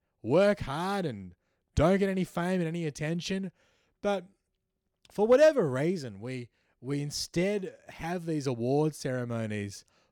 work hard and don't get any fame and any attention, but for whatever reason, we we instead have these award ceremonies